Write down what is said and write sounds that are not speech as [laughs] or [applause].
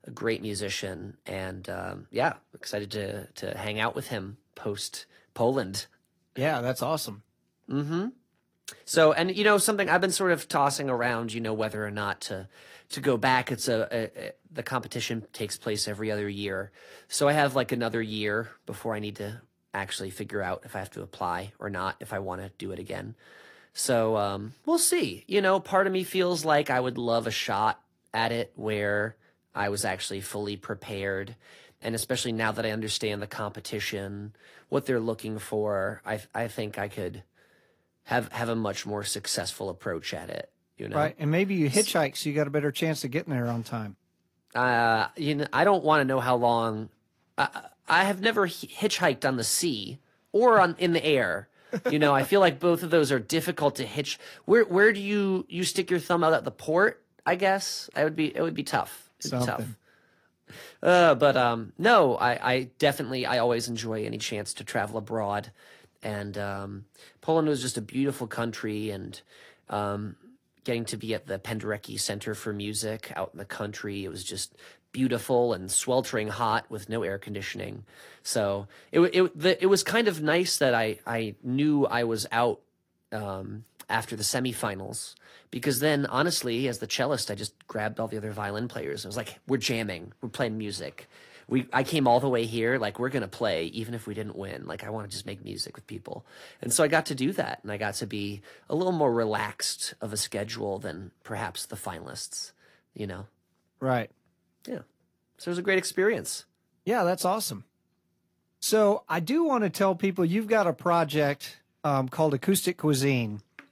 a great musician, and um yeah, excited to to hang out with him post Poland. Yeah, that's awesome. Mm-hmm. So and you know something I've been sort of tossing around you know whether or not to to go back it's a, a, a the competition takes place every other year so I have like another year before I need to actually figure out if I have to apply or not if I want to do it again so um we'll see you know part of me feels like I would love a shot at it where I was actually fully prepared and especially now that I understand the competition what they're looking for I I think I could have have a much more successful approach at it, you know. Right, and maybe you hitchhike, so you got a better chance of getting there on time. Uh, you know, I don't want to know how long. Uh, I have never h- hitchhiked on the sea or on in the air. [laughs] you know, I feel like both of those are difficult to hitch. Where where do you you stick your thumb out at the port? I guess I would be it would be tough. It's tough. Uh, but um, no, I I definitely I always enjoy any chance to travel abroad. And um, Poland was just a beautiful country, and um, getting to be at the Penderecki Center for Music out in the country, it was just beautiful and sweltering hot with no air conditioning. So it, it, the, it was kind of nice that I, I knew I was out um, after the semifinals, because then, honestly, as the cellist, I just grabbed all the other violin players and it was like, we're jamming, we're playing music we i came all the way here like we're going to play even if we didn't win like i want to just make music with people and so i got to do that and i got to be a little more relaxed of a schedule than perhaps the finalists you know right yeah so it was a great experience yeah that's awesome so i do want to tell people you've got a project um, called acoustic cuisine